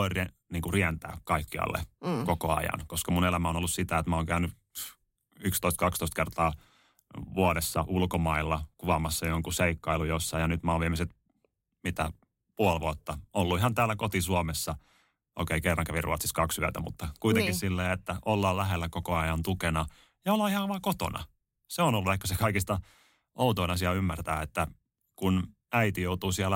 Ri- niin kuin rientää kaikkialle mm. koko ajan. Koska mun elämä on ollut sitä, että mä oon käynyt 11-12 kertaa vuodessa ulkomailla kuvaamassa jonkun seikkailu jossa Ja nyt mä oon viimeiset, mitä puoli vuotta, ollut ihan täällä koti Suomessa. Okei, kerran kävin Ruotsissa kaksi yötä, mutta kuitenkin niin. silleen, että ollaan lähellä koko ajan tukena. Ja ollaan ihan vaan kotona. Se on ollut ehkä se kaikista outoin asia ymmärtää, että kun äiti joutuu